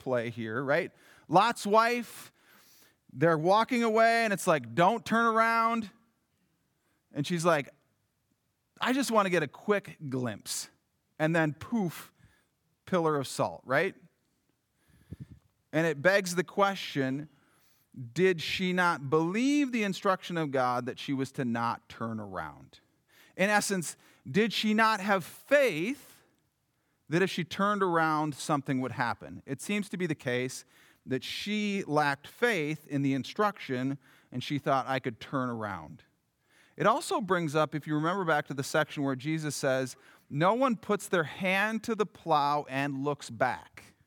here, right? Lot's wife, they're walking away and it's like, don't turn around. And she's like, I just want to get a quick glimpse. And then, poof, pillar of salt, right? And it begs the question: Did she not believe the instruction of God that she was to not turn around? In essence, did she not have faith that if she turned around, something would happen? It seems to be the case that she lacked faith in the instruction and she thought, I could turn around. It also brings up, if you remember back to the section where Jesus says, No one puts their hand to the plow and looks back